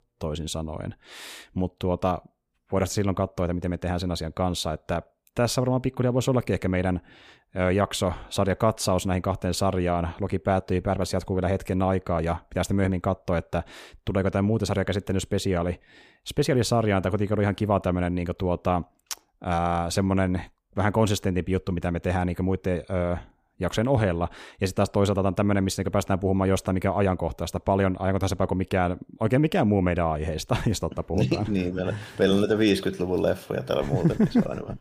toisin sanoen. Mutta tuota, voidaan sitten silloin katsoa, että miten me tehdään sen asian kanssa, että tässä varmaan pikkuhiljaa voisi ollakin ehkä meidän jakso, sarjakatsaus katsaus näihin kahteen sarjaan. Loki päättyy, päiväsi jatkuu vielä hetken aikaa ja pitää sitten myöhemmin katsoa, että tuleeko tämä muuten sarja käsittänyt spesiaali, spesiaalisarjaan. Tämä kuitenkin on ihan kiva tämmöinen niin tuota, semmoinen vähän konsistentimpi juttu, mitä me tehdään niinku muiden ää, jaksen ohella. Ja sitten taas toisaalta tämä on tämmöinen, missä päästään puhumaan jostain, mikä on ajankohtaista. Paljon ajankohtaisempaa kuin mikään, oikein mikään muu meidän aiheista, jos puhutaan. niin, meillä on, meillä, on näitä 50-luvun leffoja täällä missä vaan.